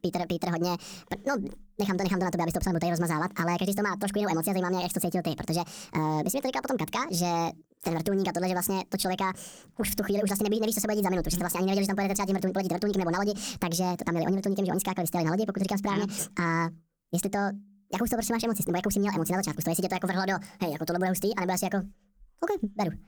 Peter, hodně, pr- no, nechám to, nechám to na tobě, abys to obsal nebo tady rozmazávat, ale každý z toho má trošku jinou emoci a zajímá mě, jak jsi to cítil ty, protože uh, by si mi to říkala potom Katka, že ten vrtulník a tohle, že vlastně to člověka už v tu chvíli už vlastně nevíš, co se bude dít za minutu, hmm. že jste vlastně ani nevěděli, že tam pojedete třeba tím virtul, poletíte vrtulníkem nebo na lodi, takže to tam měli oni vrtulníkem, že oni skákali, vy jste jeli na lodi, pokud to říkám správně. Ano. A jestli to, jakou z toho prostě máš emoci, nebo jakou jsi měl emoci na začátku To toho, jestli tě to jako vrhlo do, hej, jako tohle bude hustý, anebo asi jako, ok, beru.